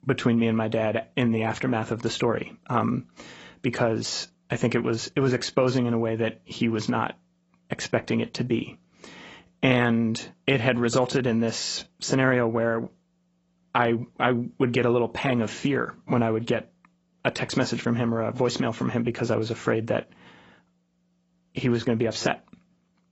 between me and my dad in the aftermath of the story um, because I think it was, it was exposing in a way that he was not. Expecting it to be, and it had resulted in this scenario where I I would get a little pang of fear when I would get a text message from him or a voicemail from him because I was afraid that he was going to be upset.